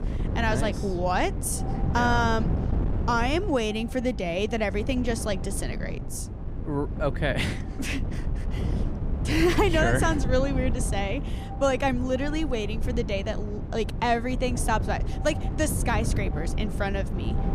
And I nice. was like, "What?" Yeah. Um, I'm waiting for the day that everything just like disintegrates. R- okay. I know sure. that sounds really weird to say, but like I'm literally waiting for the day that like everything stops by- like the skyscrapers in front of me